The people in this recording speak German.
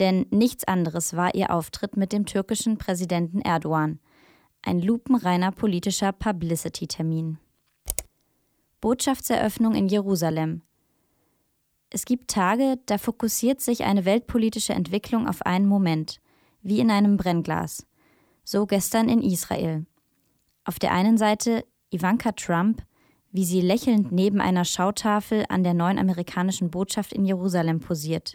nichts anderes war ihr Auftritt mit dem türkischen Präsidenten Erdogan ein lupenreiner politischer Publicity-Termin. Botschaftseröffnung in Jerusalem. Es gibt Tage, da fokussiert sich eine weltpolitische Entwicklung auf einen Moment, wie in einem Brennglas, so gestern in Israel. Auf der einen Seite Ivanka Trump, wie sie lächelnd neben einer Schautafel an der neuen amerikanischen Botschaft in Jerusalem posiert,